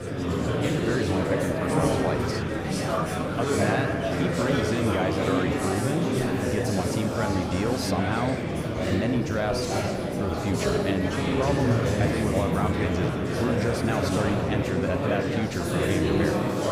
Andrew Berry's only picked in the first round twice. Other than that, he brings in guys that are already proven, he gets them on team friendly deals somehow. And then he drafts for the future, and the problem I think with a lot of Browns fans is we're just now starting to enter that that future for Andrew Barry